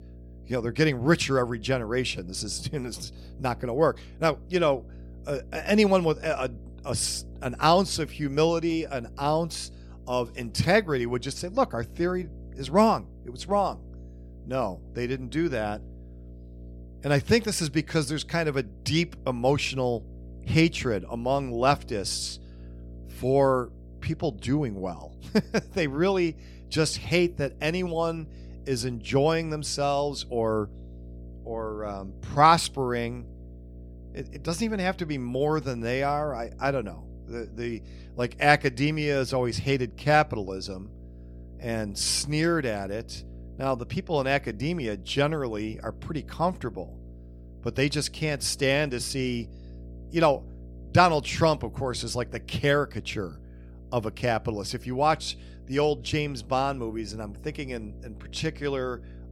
you know, they're getting richer every generation. This is, this is not going to work. Now, you know, uh, anyone with a, a, a an ounce of humility, an ounce of integrity would just say look our theory is wrong it was wrong no they didn't do that and i think this is because there's kind of a deep emotional hatred among leftists for people doing well they really just hate that anyone is enjoying themselves or or um, prospering it, it doesn't even have to be more than they are i i don't know the the like academia has always hated capitalism and sneered at it now the people in academia generally are pretty comfortable but they just can't stand to see you know donald trump of course is like the caricature of a capitalist if you watch the old james bond movies and i'm thinking in, in particular